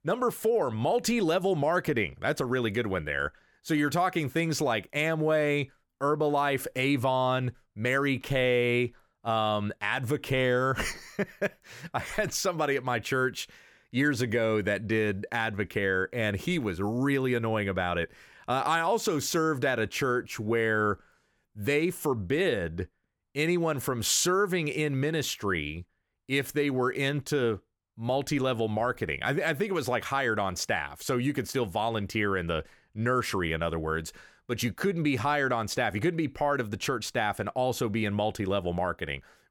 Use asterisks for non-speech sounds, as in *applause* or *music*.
Number four, multi-level marketing. That's a really good one there. So you're talking things like Amway. Herbalife, Avon, Mary Kay, um, Advocare. *laughs* I had somebody at my church years ago that did Advocare, and he was really annoying about it. Uh, I also served at a church where they forbid anyone from serving in ministry if they were into multi level marketing. I, th- I think it was like hired on staff. So you could still volunteer in the nursery, in other words. But you couldn't be hired on staff. You couldn't be part of the church staff and also be in multi-level marketing,